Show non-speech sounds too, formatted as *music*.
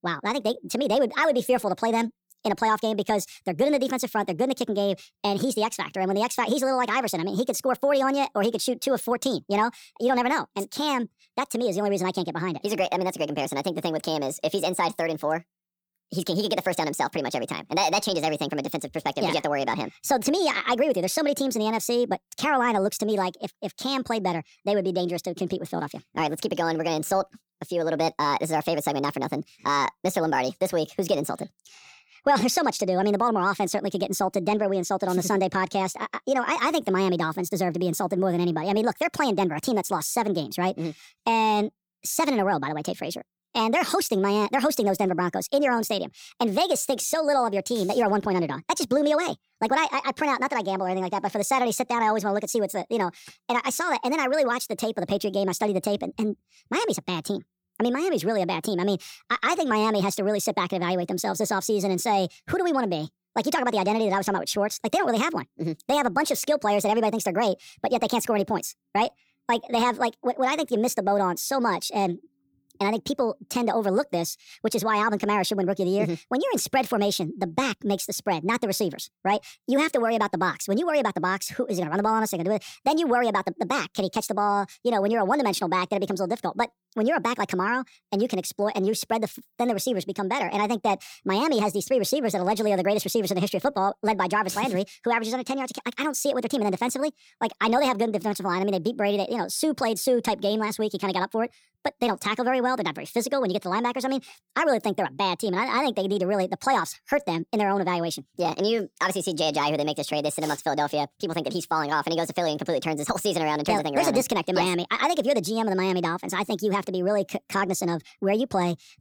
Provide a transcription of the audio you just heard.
Wow. I think they, to me, they would, I would be fearful to play them in a playoff game because they're good in the defensive front. They're good in the kicking game. And he's the X factor. And when the X factor, he's a little like Iverson. I mean, he could score 40 on you or he could shoot two of 14, you know? You don't ever know. And Cam, that to me is the only reason I can't get behind it. He's a great, I mean, that's a great comparison. I think the thing with Cam is if he's inside third and four, He's king. He could get the first down himself pretty much every time. And that, that changes everything from a defensive perspective because yeah. you have to worry about him. So, to me, I agree with you. There's so many teams in the NFC, but Carolina looks to me like if, if Cam played better, they would be dangerous to compete with Philadelphia. All right, let's keep it going. We're going to insult a few a little bit. Uh, this is our favorite segment, not for nothing. Uh, Mr. Lombardi, this week, who's getting insulted? Well, there's so much to do. I mean, the Baltimore offense certainly could get insulted. Denver, we insulted on the *laughs* Sunday podcast. I, I, you know, I, I think the Miami Dolphins deserve to be insulted more than anybody. I mean, look, they're playing Denver, a team that's lost seven games, right? Mm-hmm. And seven in a row, by the way, Tate Frazier. And they're hosting, Miami, they're hosting those Denver Broncos in your own stadium. And Vegas thinks so little of your team that you're a one point underdog. That just blew me away. Like what I, I I print out not that I gamble or anything like that, but for the Saturday sit down, I always want to look and see what's the you know, and I, I saw that, and then I really watched the tape of the Patriot game. I studied the tape, and and Miami's a bad team. I mean, Miami's really a bad team. I mean, I, I think Miami has to really sit back and evaluate themselves this off season and say who do we want to be. Like you talk about the identity that I was talking about with Schwartz. Like they don't really have one. Mm-hmm. They have a bunch of skilled players that everybody thinks they're great, but yet they can't score any points, right? Like they have, like what what I think you missed the boat on so much, and and I think people tend to overlook this, which is why Alvin Kamara should win Rookie of the Year. Mm-hmm. When you're in spread formation, the back makes the spread, not the receivers. Right? You have to worry about the box. When you worry about the box, who is he going to run the ball on us? They're going to do it. Then you worry about the the back. Can he catch the ball? You know, when you're a one dimensional back, then it becomes a little difficult. But when you're a back like Kamara and you can exploit and you spread the f- then the receivers become better and i think that miami has these three receivers that allegedly are the greatest receivers in the history of football led by jarvis landry *laughs* who averages under 10 yards a kick. like i don't see it with their team and then defensively like i know they have good defensive line i mean they beat brady they you know sue played sue type game last week he kind of got up for it but they don't tackle very well they're not very physical when you get to the linebackers i mean I really think they're a bad team. And I, I think they need to really, the playoffs hurt them in their own evaluation. Yeah. And you obviously see Jay Ajay, who they make this trade, they send him up to Philadelphia. People think that he's falling off, and he goes to Philly and completely turns his whole season around and turns yeah, the thing there's around. There's a and, disconnect in yes. Miami. I, I think if you're the GM of the Miami Dolphins, I think you have to be really c- cognizant of where you play.